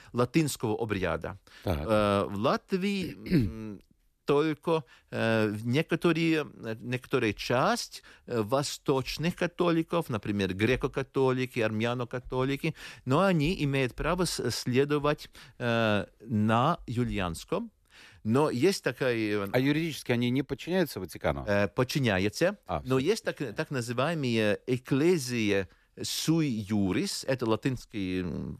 латинского обряда. Ага. Э, в Латвии э, только э, некоторые часть э, восточных католиков, например греко-католики, армяно-католики, но они имеют право следовать э, на Юлианском. Но есть такая... А юридически они не подчиняются Ватикану? подчиняются. А, но есть вечно. так, так называемые эклезии суй юрис, это латинский,